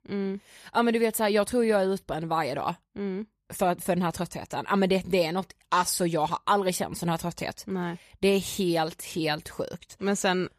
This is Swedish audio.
Mm. Ja men du vet så här, jag tror jag är utbränd varje dag. Mm. För, för den här tröttheten. Ja ah, men det, det är något, alltså jag har aldrig känt sån här trötthet. Nej. Det är helt, helt sjukt. Men sen